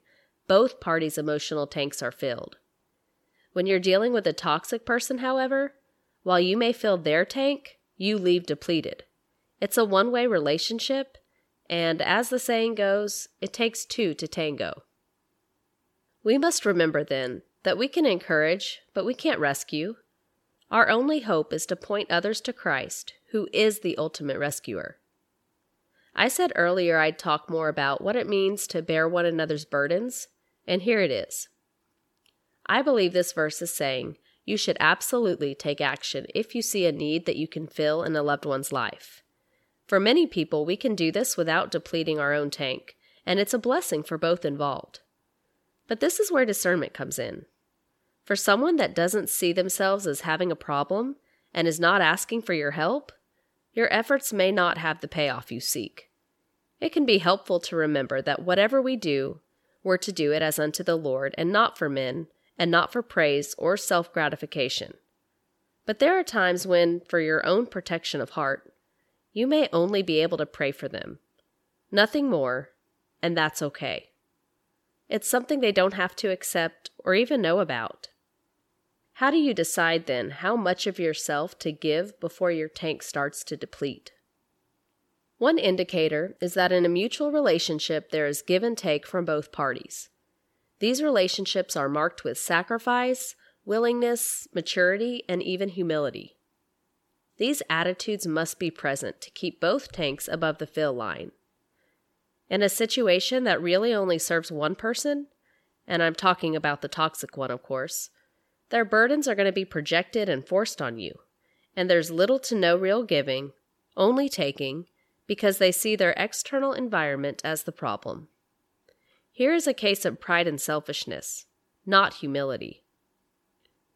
both parties' emotional tanks are filled. When you're dealing with a toxic person, however, while you may fill their tank, you leave depleted. It's a one way relationship. And as the saying goes, it takes two to tango. We must remember then that we can encourage, but we can't rescue. Our only hope is to point others to Christ, who is the ultimate rescuer. I said earlier I'd talk more about what it means to bear one another's burdens, and here it is. I believe this verse is saying you should absolutely take action if you see a need that you can fill in a loved one's life. For many people, we can do this without depleting our own tank, and it's a blessing for both involved. But this is where discernment comes in. For someone that doesn't see themselves as having a problem and is not asking for your help, your efforts may not have the payoff you seek. It can be helpful to remember that whatever we do, we're to do it as unto the Lord and not for men and not for praise or self-gratification. But there are times when, for your own protection of heart, you may only be able to pray for them. Nothing more, and that's okay. It's something they don't have to accept or even know about. How do you decide then how much of yourself to give before your tank starts to deplete? One indicator is that in a mutual relationship, there is give and take from both parties. These relationships are marked with sacrifice, willingness, maturity, and even humility. These attitudes must be present to keep both tanks above the fill line. In a situation that really only serves one person, and I'm talking about the toxic one, of course, their burdens are going to be projected and forced on you, and there's little to no real giving, only taking, because they see their external environment as the problem. Here is a case of pride and selfishness, not humility.